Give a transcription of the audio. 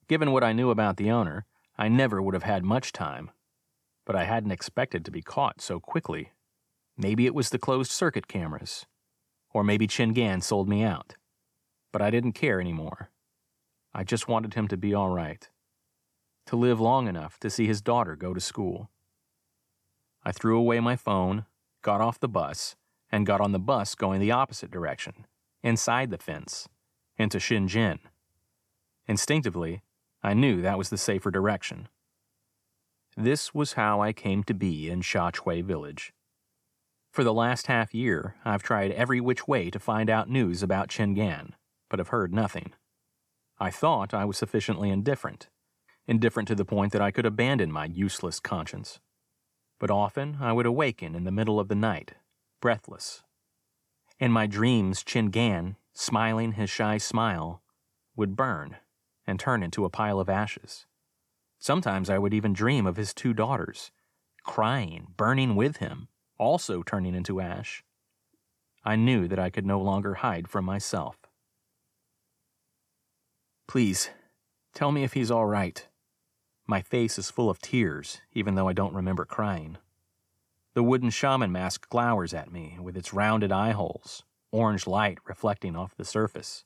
Given what I knew about the owner, I never would have had much time, but I hadn't expected to be caught so quickly. Maybe it was the closed circuit cameras, or maybe chin-gan sold me out, but I didn't care anymore. I just wanted him to be all right, to live long enough to see his daughter go to school. I threw away my phone, got off the bus, and got on the bus going the opposite direction, inside the fence, into Shenzhen. Instinctively, I knew that was the safer direction. This was how I came to be in Sha Chui village. For the last half year, I have tried every which way to find out news about Chin Gan, but have heard nothing. I thought I was sufficiently indifferent, indifferent to the point that I could abandon my useless conscience. But often I would awaken in the middle of the night, breathless. In my dreams, Chin Gan, smiling his shy smile, would burn and turn into a pile of ashes. Sometimes I would even dream of his two daughters, crying, burning with him also turning into ash i knew that i could no longer hide from myself please tell me if he's all right my face is full of tears even though i don't remember crying the wooden shaman mask glowers at me with its rounded eye holes orange light reflecting off the surface